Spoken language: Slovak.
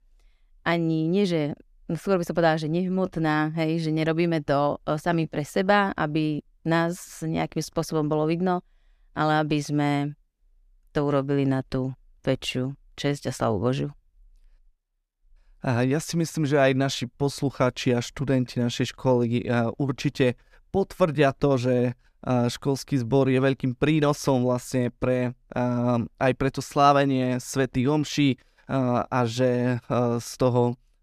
ani nie, že no skôr by sa povedalo, že nehmotná, hej, že nerobíme to sami pre seba, aby nás nejakým spôsobom bolo vidno, ale aby sme to urobili na tú väčšiu česť a slávu Božiu. Ja si myslím, že aj naši poslucháči a študenti, naše školy uh, určite potvrdia to, že školský zbor je veľkým prínosom vlastne pre, aj pre to slávenie svetých omší a že z toho